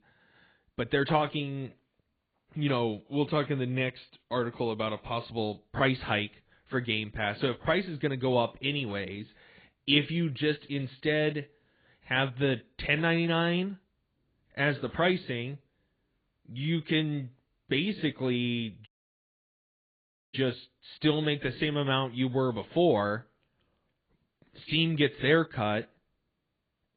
but they're talking you know we'll talk in the next article about a possible price hike for Game Pass. So if price is going to go up anyways, if you just instead have the 10.99 as the pricing, you can basically just still make the same amount you were before. Steam gets their cut.